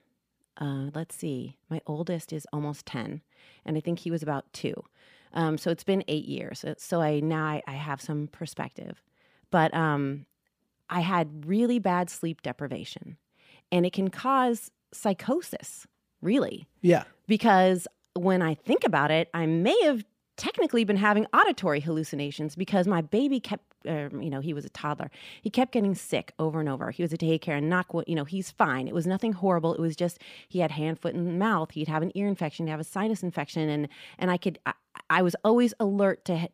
Uh, let's see my oldest is almost 10 and i think he was about 2 um, so it's been eight years so i now i, I have some perspective but um, i had really bad sleep deprivation and it can cause psychosis really yeah because when i think about it i may have technically been having auditory hallucinations because my baby kept uh, you know he was a toddler he kept getting sick over and over he was at daycare and not qu- you know he's fine it was nothing horrible it was just he had hand foot and mouth he'd have an ear infection he'd have a sinus infection and and I could I, I was always alert to